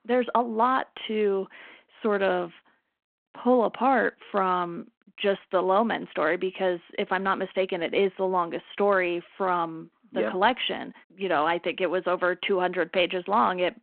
there's a lot to sort of pull apart from just the low men story because, if I'm not mistaken, it is the longest story from the yeah. collection. You know, I think it was over 200 pages long. It